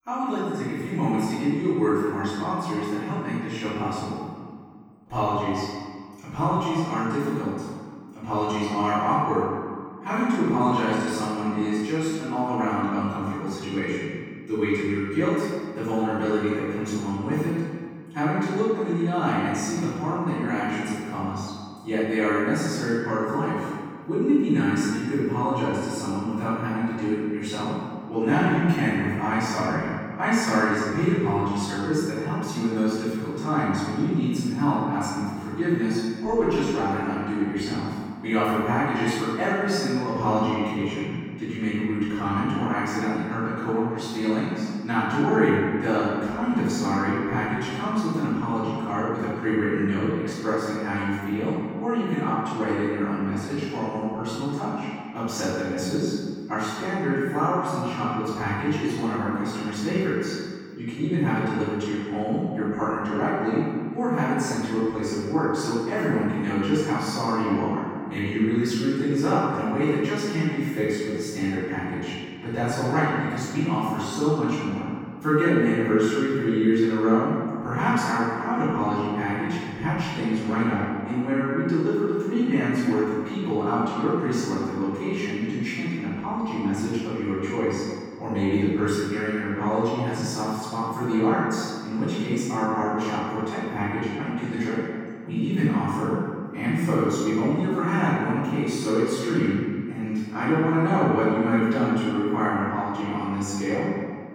i would like to take a few moments to give you a word from our sponsors that help make this show possible. apologies apologies are difficult apologies are awkward having to apologize to someone is just an all-around uncomfortable situation the weight of your guilt the vulnerability that comes along with it having to look them in the eye and see the harm that your actions have caused yet they are a necessary part of life wouldn't it be nice if you could apologize to someone without having to do it yourself well now you can with i sorry i sorry is a paid apology service that helps you in those difficult times when you need some help asking for forgiveness or would just rather not do it yourself we offer packages for every single apology occasion did you make a rude comment or accidentally hurt a co worker's feelings? Not to worry. The kind of sorry package comes with an apology card with a pre written note expressing how you feel, or you can opt to write in your own message for a more personal touch. Upset the misses. Our standard flowers and chocolates package is one of our customers' favorites. You can even have it delivered to your home, your partner directly or have it sent to her place of work so everyone can know just how sorry you are maybe you really screwed things up in a way that just can't be fixed with a standard package but that's alright because we offer so much more forget an anniversary three years in a row perhaps our crowd apology package can patch things right up in where we deliver three vans worth of people out to your pre-selected location to chant an apology message of your choice or maybe the person hearing your apology has a soft spot for the arts, in which case our barbershop quartet package might do the trick. We even offer, and folks, we've only ever had one case so extreme, and I don't want to know what you might have done to require an apology on this scale,